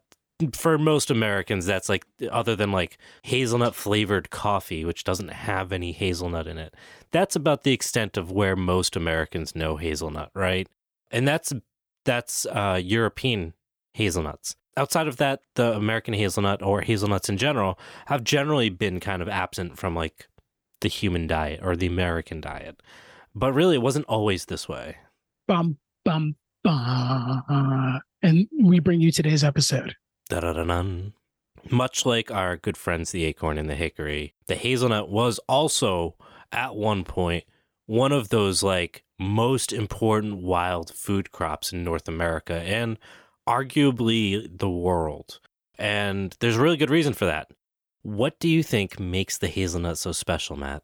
for most americans that's like other than like hazelnut flavored coffee which doesn't have any hazelnut in it that's about the extent of where most americans know hazelnut right and that's that's uh, european hazelnuts Outside of that, the American hazelnut or hazelnuts in general have generally been kind of absent from like the human diet or the American diet. But really, it wasn't always this way. Bum, bum, bah. And we bring you today's episode. Da-da-da-da. Much like our good friends, the acorn and the hickory, the hazelnut was also at one point one of those like most important wild food crops in North America. And Arguably, the world. And there's a really good reason for that. What do you think makes the hazelnut so special,